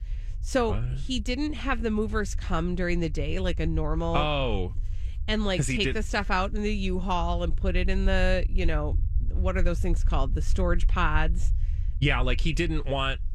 so what? he didn't have the movers come during the day like a normal oh and like take did- the stuff out in the U-Haul and put it in the, you know, what are those things called, the storage pods. Yeah, like he didn't want